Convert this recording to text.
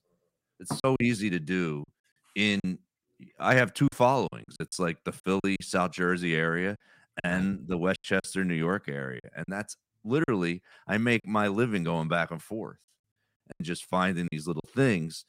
it's so easy to do in I have two followings. It's like the Philly, South Jersey area and the Westchester, New York area. And that's literally I make my living going back and forth and just finding these little things.